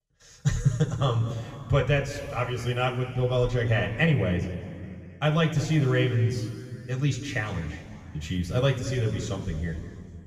um but that's obviously not what bill belichick had anyways i'd like to see the ravens at least challenge the chiefs i'd like to see there be something here